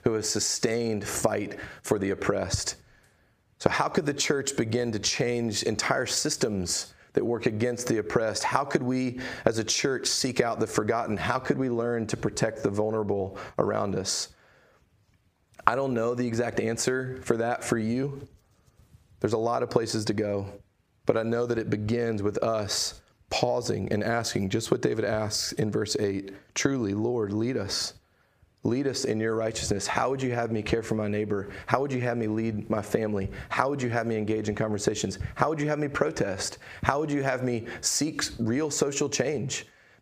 who have a sustained fight for the oppressed so how could the church begin to change entire systems that work against the oppressed how could we as a church seek out the forgotten how could we learn to protect the vulnerable around us i don't know the exact answer for that for you there's a lot of places to go but i know that it begins with us pausing and asking just what david asks in verse 8 Truly, Lord, lead us. Lead us in your righteousness. How would you have me care for my neighbor? How would you have me lead my family? How would you have me engage in conversations? How would you have me protest? How would you have me seek real social change?